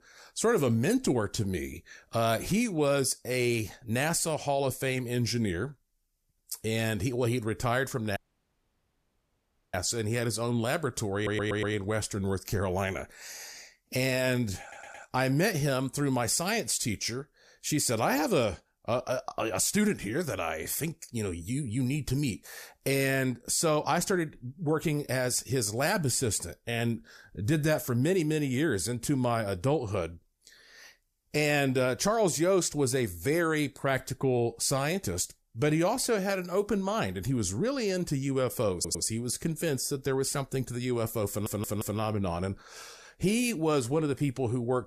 sort of a mentor to me. Uh, he was a NASA Hall of Fame engineer. And he, well, he'd retired from NASA and he had his own laboratory in Western North Carolina. And I met him through my science teacher. She said, I have a. Uh, a, a student here that I think, you know, you, you need to meet. And so I started working as his lab assistant and did that for many, many years into my adulthood. And uh, Charles Yost was a very practical scientist, but he also had an open mind and he was really into UFOs. He was convinced that there was something to the UFO phenomenon. And he was one of the people who